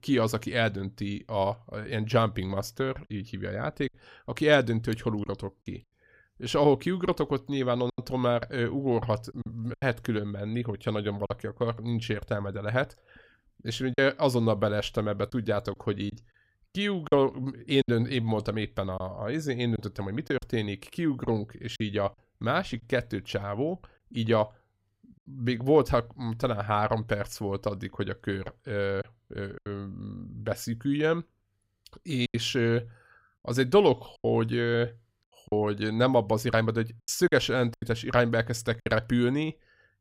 ki az, aki eldönti a, a, a jumping master, így hívja a játék, aki eldönti, hogy hol ugratok ki. És ahol kiugrotok, ott nyilván onnantól már ugorhat, lehet külön menni, hogyha nagyon valaki akar, nincs értelme, de lehet. És én ugye azonnal belestem ebbe, tudjátok, hogy így kiugrom, én döntöttem, én éppen a, a, én döntöttem, hogy mi történik, kiugrunk, és így a másik kettő csávó, így a még volt, ha, talán három perc volt addig, hogy a kör beszűküljön. És ö, az egy dolog, hogy ö, hogy nem abba az irányba, de egy szöges ellentétes irányba elkezdtek repülni,